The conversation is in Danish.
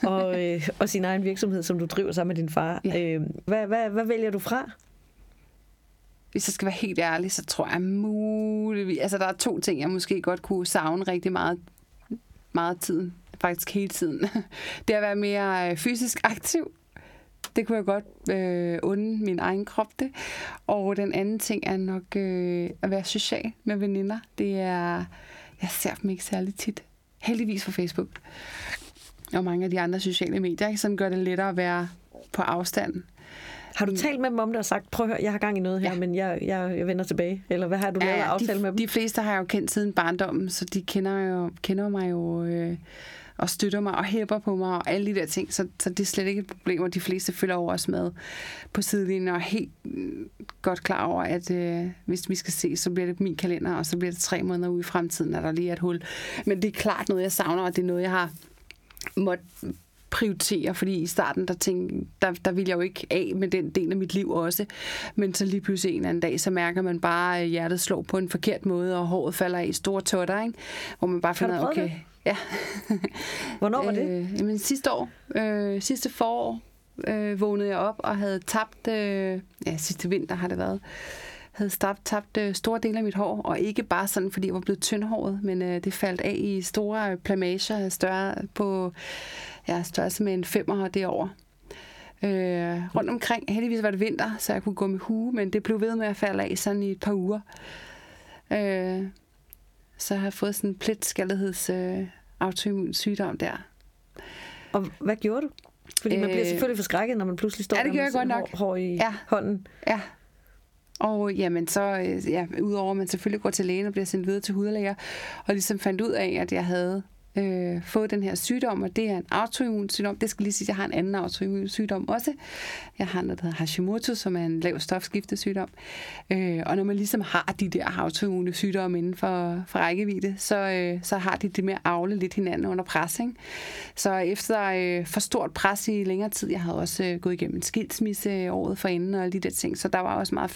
og, øh, og sin egen virksomhed, som du driver sammen med din far. Ja. Hvad, hvad, hvad vælger du fra? Hvis jeg skal være helt ærlig, så tror jeg muligvis, altså der er to ting, jeg måske godt kunne savne rigtig meget, meget tiden faktisk hele tiden. Det at være mere fysisk aktiv. Det kunne jeg godt øh, unde min egen krop, det. Og den anden ting er nok øh, at være social med veninder. Det er jeg ser dem ikke særlig tit. Heldigvis på Facebook. Og mange af de andre sociale medier, sådan gør det lettere at være på afstand. Har du talt med dem om det og sagt, prøv at høre, jeg har gang i noget her, ja. men jeg, jeg, jeg vender tilbage, eller hvad har du ja, ja, aftalt de, med dem? De fleste har jeg jo kendt siden barndommen, så de kender jo, kender mig jo øh, og støtter mig og hjælper på mig og alle de der ting, så, så det er slet ikke et problem. og De fleste følger over os med på sidelinjen og helt godt klar over, at øh, hvis vi skal se, så bliver det min kalender, og så bliver det tre måneder ude i fremtiden, at der er lige er et hul. Men det er klart noget, jeg savner, og det er noget, jeg har måttet prioritere, fordi i starten, der, tænkte, der, der ville jeg jo ikke af med den del af mit liv også. Men så lige pludselig en eller anden dag, så mærker man bare, at hjertet slår på en forkert måde, og håret falder af i store tøtter, ikke? hvor man bare finder, har du okay... Det? Ja. Hvornår var øh, det? Jamen, sidste år, øh, sidste forår, Øh, vågnede jeg op og havde tabt øh, ja, sidste vinter har det været havde stopt, tabt øh, store dele af mit hår og ikke bare sådan fordi jeg var blevet tyndhåret men øh, det faldt af i store øh, plamager, større på ja, større med en derover derovre øh, rundt omkring heldigvis var det vinter, så jeg kunne gå med hue men det blev ved med at falde af sådan i et par uger øh, så har jeg fået sådan en pletskaldigheds øh, sygdom der og hvad gjorde du? fordi øh, man bliver selvfølgelig forskrækket, når man pludselig står ja, der med sådan godt hår, nok. Hår i ja. hånden. Ja, og jamen, så, ja, udover at man selvfølgelig går til lægen og bliver sendt videre til hudlæger, og ligesom fandt ud af, at jeg havde øh, fået den her sygdom, og det er en autoimmun sygdom. Det skal lige sige, at jeg har en anden autoimmun sygdom også. Jeg har noget, der hedder Hashimoto, som er en lav stofskiftesygdom. Øh, og når man ligesom har de der autoimmune sygdomme inden for, for rækkevidde, så, øh, så har de det med at afle lidt hinanden under pres, ikke? Så efter øh, for stort pres i længere tid, jeg havde også øh, gået igennem en skilsmisse øh, året for enden og alle de der ting, så der var også meget f-